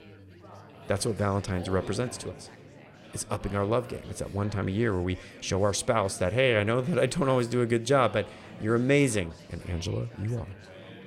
that's what valentine's represents to us it's upping our love game it's that one time a year where we show our spouse that hey i know that i don't always do a good job but you're amazing and angela you are